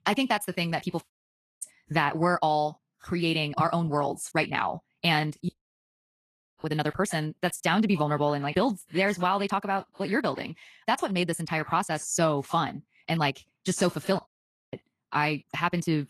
i think that's the thing that people that we're all creating our own worlds right now and you with another person that's down to be vulnerable and like build theirs while they talk about what you're building. That's what made this entire process so fun and like just so fulfilling that I happened to